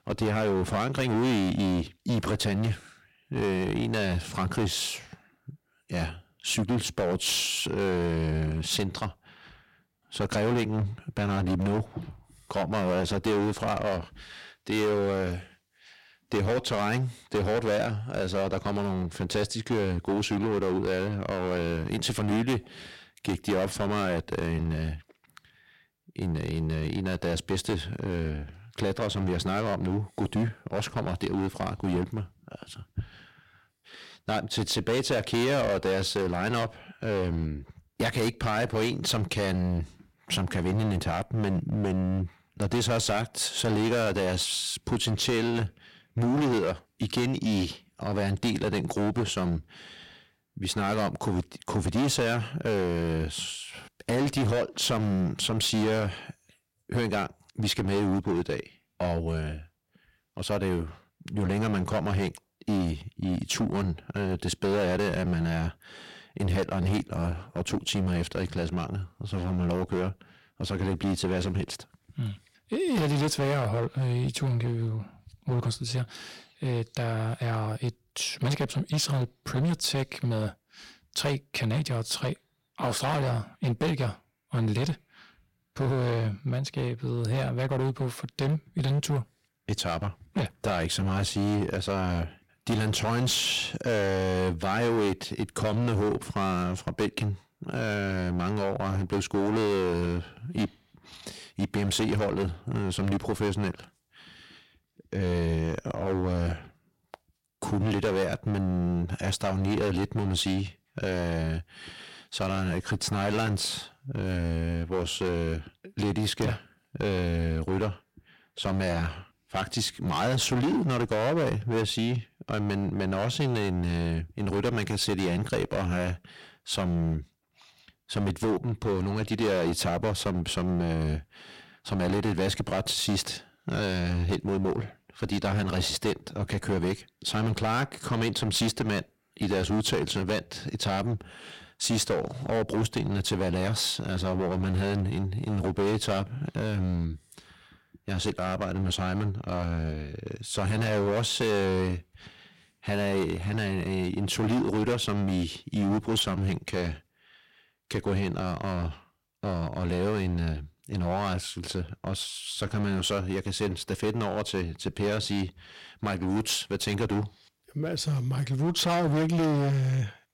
Og det har jo forankring ude i, i, i øh, en af Frankrigs ja, cykelsportscentre. Øh, Så grevelingen Bernard Limnaud kommer jo altså derudefra, og det er jo... Øh, det er hårdt terræn, det er hårdt vejr, altså der kommer nogle fantastiske gode cykelruter ud af det, og øh, indtil for nylig gik de op for mig, at en, en, en, en af deres bedste øh, klatrer, som vi har snakket om nu, Gody, også kommer derudfra. Gud hjælp mig. Altså. Nej, til, tilbage til Arkea og deres uh, line-up. Uh, jeg kan ikke pege på en, som kan, som kan vinde en interup, men, men når det så er sagt, så ligger deres potentielle muligheder igen i at være en del af den gruppe, som vi snakker om. covid, COVID er. Øh, alle de hold, som, som siger, hør engang, vi skal med i udbud i dag. Og, øh, og så er det jo, jo længere man kommer hen i, i turen, øh, det bedre er det, at man er en halv og en hel og, og to timer efter i klassemanget. Og så får man lov at køre, og så kan det blive til hvad som helst. Mm. Ja, det er lidt sværere at holde i turen, kan vi jo. Ole øh, der er et mandskab som Israel Premier Tech med tre kanadier og tre australier, en belgier og en lette på øh, mandskabet her. Hvad går det ud på for dem i denne tur? Etapper. Ja. Der er ikke så meget at sige. Altså, Dylan Toins øh, var jo et et kommende håb fra, fra Belgien øh, mange år, han blev skolet øh, i, i BMC-holdet øh, som ny professionel og uh, kun lidt af hvert, men er stagneret lidt, må man sige. Uh, så er der en, uh, Chris Nylans, uh, vores uh, lettiske ja. uh, rytter, som er faktisk meget solid, når det går opad, vil jeg sige. Uh, men, men også en, en, uh, en rytter, man kan sætte i angreb og have som, som et våben på nogle af de der etapper, som, som, uh, som er lidt et vaskebræt til sidst, uh, helt mod mål fordi der er han resistent og kan køre væk. Simon Clark kom ind som sidste mand i deres udtalelse, vandt etappen sidste år over brostenene til Valers, altså hvor man havde en, en, en Roubaix-etap. jeg har selv arbejdet med Simon, og så han er jo også han er, han er en, en, solid rytter, som i, i udbrudssammenhæng kan, kan gå hen og, og, og, og lave en en overraskelse. Og så kan man jo så, jeg kan sende stafetten over til, til Per og sige, Michael Woods, hvad tænker du? Jamen, altså, Michael Woods har jo virkelig,